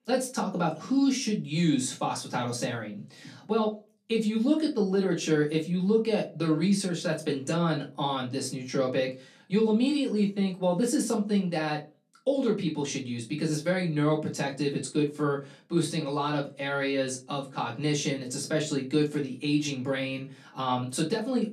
Let's talk about who should use phosphatidylserine. Well, if you look at the literature, if you look at the research that's been done on this nootropic, you'll immediately think well, this is something that older people should use because it's very neuroprotective. It's good for boosting a lot of areas of cognition. It's especially good for the aging brain. Um, so, definitely